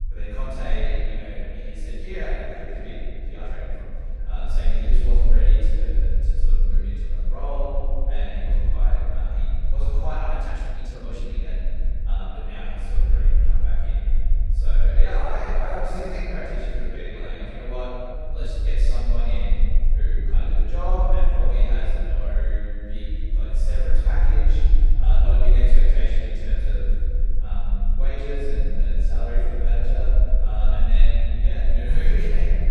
But then Conte, you know, he said here, and it could just be PR training from uh, saying that he just wasn't ready to to sort of move into another role, and he wasn't quite uh, he wasn't quite unattached from Inter emotionally yet. Uh, but now he's sort of ready to jump back in. So yeah, I, I honestly think Paratici could have been like, you know what, let's just get someone in. Who will kind of do the job and probably has no big like severance package, uh, not a big expectation in terms of um, wages and and salary for the manager. Uh, and then yeah, Nuno became